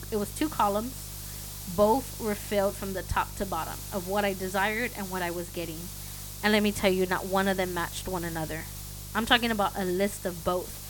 it was two columns both were filled from the top to bottom of what i desired and what i was getting and let me tell you not one of them matched one another i'm talking about a list of both